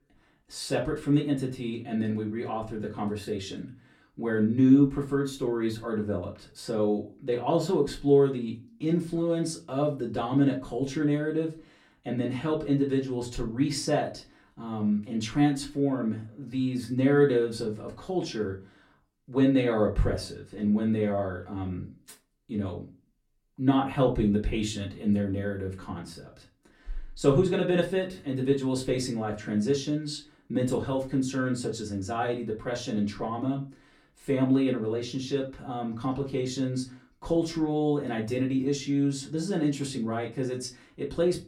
Separate from the entity, and then we reauthor the conversation where new preferred stories are developed. So they also explore the influence of the dominant culture narrative and then help individuals to reset um, and transform these narratives of, of culture when they are oppressive and when they are, um, you know, not helping the patient in their narrative concept. So who's going to benefit? Individuals facing life transitions mental health concerns, such as anxiety, depression, and trauma, family and relationship um, complications, cultural and identity issues. This is an interesting, right? Because it's, it plays